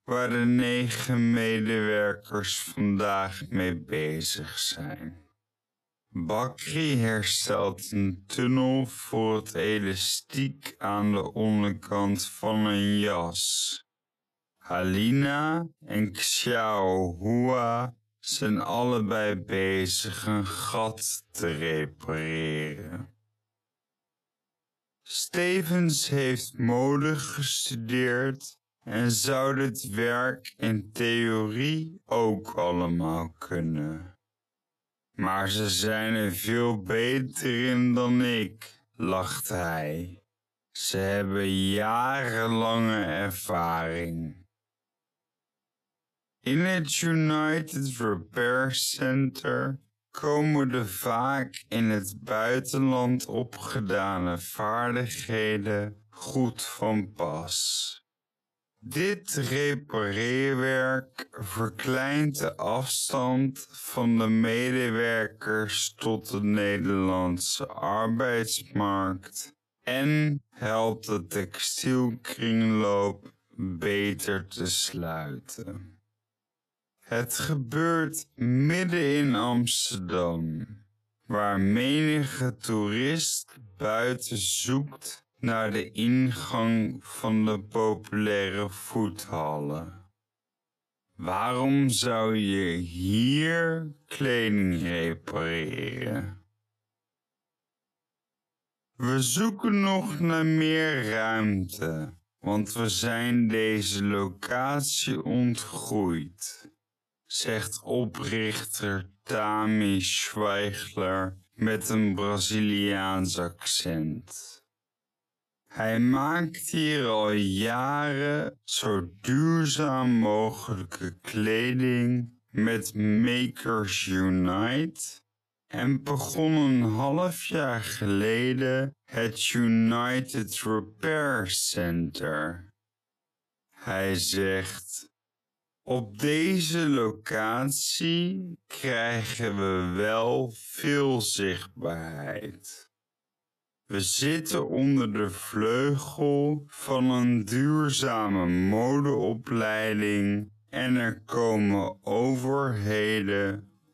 waar de negen medewerkers vandaag mee bezig zijn. Bakri herstelt een tunnel voor het elastiek aan de onderkant van een jas. Halina en Xiao Hua zijn allebei bezig een gat te repareren. Stevens heeft mode gestudeerd en zou dit werk in theorie ook allemaal kunnen. Maar ze zijn er veel beter in dan ik, lacht hij. Ze hebben jarenlange ervaring. In het United Repair Center komen de vaak in het buitenland opgedane vaardigheden goed van pas. Dit repareerwerk verkleint de afstand van de medewerkers tot de Nederlandse arbeidsmarkt en helpt de textielkringloop beter te sluiten. Het gebeurt midden in Amsterdam, waar menige toerist buiten zoekt naar de ingang van de populaire voethallen. Waarom zou je hier kleding repareren? We zoeken nog naar meer ruimte, want we zijn deze locatie ontgroeid, zegt oprichter Tami Schweigler met een Braziliaans accent. Hij maakt hier al jaren zo duurzaam mogelijke kleding met Makers Unite en begon een half jaar geleden het United Repair Center. Hij zegt: Op deze locatie krijgen we wel veel zichtbaarheid. We zitten onder de vleugel van een duurzame modeopleiding en er komen overheden,